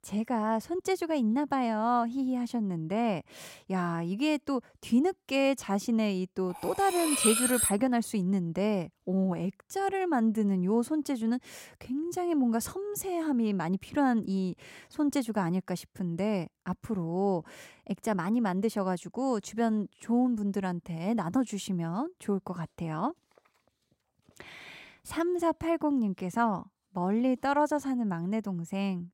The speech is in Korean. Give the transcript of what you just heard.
제가 손재주가 있나봐요. 히히 하셨는데 야 이게 또 뒤늦게 자신의 이 또, 또 다른 재주를 발견할 수 있는데 오 액자를 만드는 요 손재주는 굉장히 뭔가 섬세함이 많이 필요한 이 손재주가 아닐까 싶은데 앞으로 액자 많이 만드셔가지고 주변 좋은 분들한테 나눠주시면 좋을 것 같아요. 3480님께서 멀리 떨어져 사는 막내 동생,